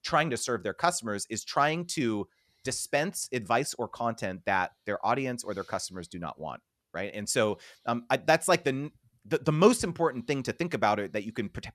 trying to serve their customers is trying to dispense advice or content that their audience or their customers do not want right and so um, I, that's like the the, the most important thing to think about it that you can p-